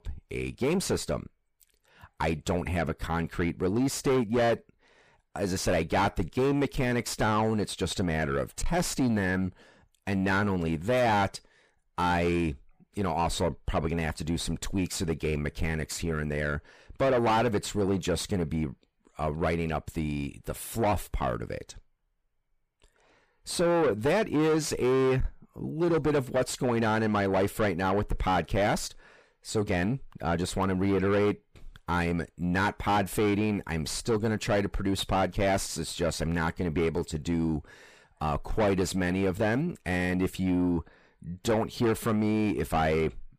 a game system. I don't have a concrete release date yet. As I said, I got the game mechanics down, it's just a matter of testing them and not only that i you know also probably going to have to do some tweaks of the game mechanics here and there but a lot of it's really just going to be uh, writing up the the fluff part of it so that is a little bit of what's going on in my life right now with the podcast so again i uh, just want to reiterate i'm not pod fading i'm still going to try to produce podcasts it's just i'm not going to be able to do uh, quite as many of them and if you don't hear from me if i